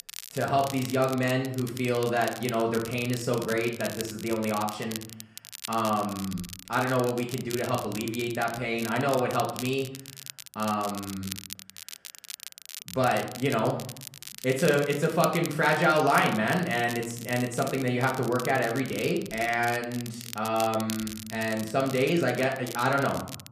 to help these young men who feel that you know their pain is so great that this is the only option. Um, I don't know what we can do to help alleviate that pain. I know what helped me, um, but you know, it's a it's a fucking fragile line, man, and it's and it's something that you have to work at every day. And um and some days I get I don't know